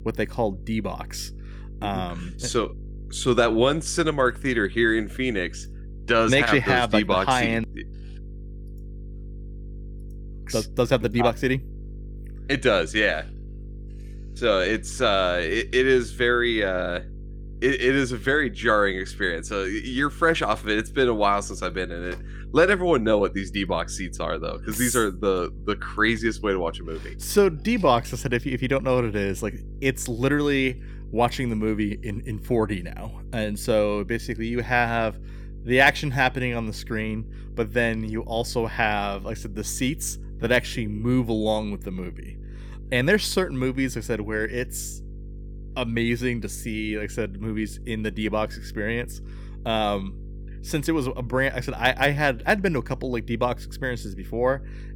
what they call d-box um mm-hmm. so so that one cinemark theater here in phoenix does have the d-box Does it does have the d-box city it does, yeah. So, it's uh, it, it is very uh, it, it is a very jarring experience. So, you're fresh off of it. It's been a while since I've been in it. Let everyone know what these D-box seats are though, cuz these are the the craziest way to watch a movie. So, D-box I said if you, if you don't know what it is, like it's literally watching the movie in in 4D now. And so basically you have the action happening on the screen, but then you also have, like I said the seats that actually move along with the movie. And there's certain movies, like I said, where it's amazing to see, like I said, movies in the D-Box experience. Um, since it was a brand I said, I I had I'd been to a couple like D-Box experiences before.